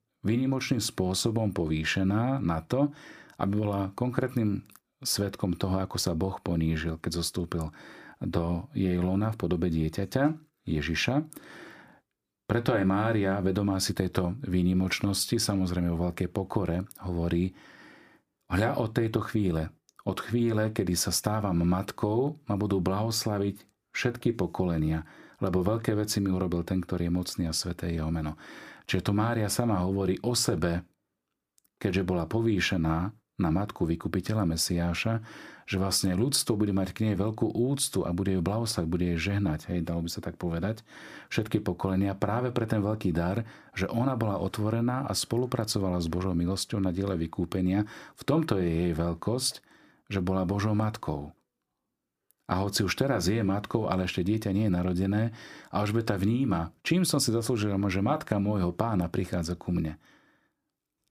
výnimočným spôsobom povýšená na to, aby bola konkrétnym svetkom toho, ako sa Boh ponížil, keď zostúpil do jej lona v podobe dieťaťa Ježiša. Preto aj Mária, vedomá si tejto výnimočnosti, samozrejme o veľkej pokore, hovorí, hľa o tejto chvíle. Od chvíle, kedy sa stávam matkou, ma budú blahoslaviť všetky pokolenia, lebo veľké veci mi urobil ten, ktorý je mocný a sveté jeho meno. Čiže to Mária sama hovorí o sebe, keďže bola povýšená na matku vykúpiteľa Mesiáša, že vlastne ľudstvo bude mať k nej veľkú úctu a bude ju blahoslať, bude jej žehnať, hej, dalo by sa tak povedať, všetky pokolenia práve pre ten veľký dar, že ona bola otvorená a spolupracovala s Božou milosťou na diele vykúpenia. V tomto je jej veľkosť, že bola Božou matkou. A hoci už teraz je matkou, ale ešte dieťa nie je narodené, Alžbeta vníma, čím som si zaslúžil, že matka môjho pána prichádza ku mne.